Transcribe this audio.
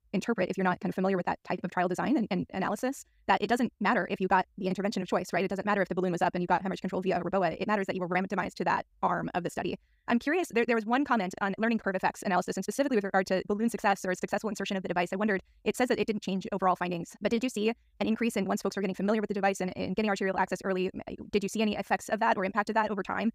interpret if you're not kind of familiar with that type of trial design and, and analysis that it doesn't matter if you got the intervention of choice right it doesn't matter if the balloon was up and you got hemorrhage control via reboa it matters that you were randomized to that arm of the study i'm curious there, there was one comment on learning curve effects analysis and specifically with regard to balloon success or a successful insertion of the device i wondered it says that it didn't change overall findings but did you see an increase, and in once folks were getting familiar with the device and, and getting arterial access early, did you see any effects of that or impact of that over time